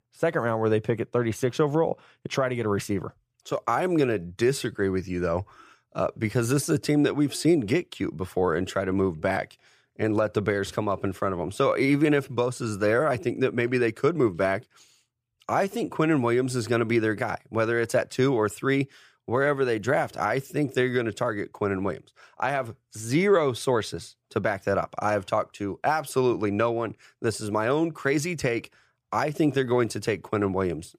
second round where they pick at 36 overall to try to get a receiver. So I'm going to disagree with you, though, uh, because this is a team that we've seen get cute before and try to move back and let the Bears come up in front of them. So even if Bose is there, I think that maybe they could move back. I think Quinn and Williams is going to be their guy, whether it's at two or three wherever they draft i think they're going to target quinn and williams i have zero sources to back that up i have talked to absolutely no one this is my own crazy take i think they're going to take quinn and williams